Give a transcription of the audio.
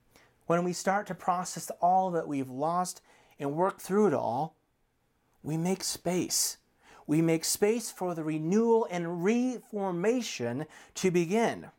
when we start to process all that we've lost and work through it all, we make space. We make space for the renewal and reformation to begin.